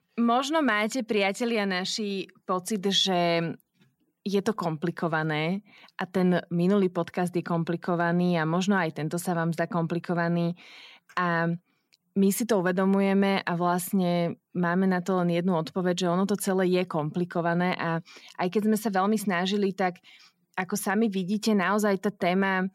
Možno máte, priatelia naši, pocit, že je to komplikované a ten minulý podcast je komplikovaný a možno aj tento sa vám zdá komplikovaný a my si to uvedomujeme a vlastne máme na to len jednu odpoveď, že ono to celé je komplikované a aj keď sme sa veľmi snažili, tak ako sami vidíte, naozaj tá téma